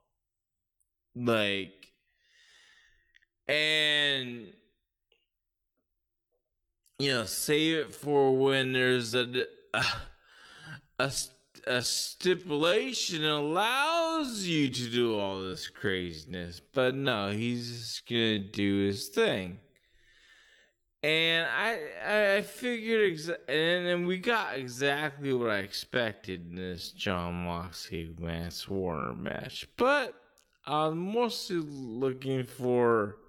like, and you know save it for when there's a a, a, a stipulation allows you to do all this craziness. But no, he's just gonna do his thing. And I I figured exa- and we got exactly what I expected in this John Locksie advanced Warner match, but. I'm mostly looking for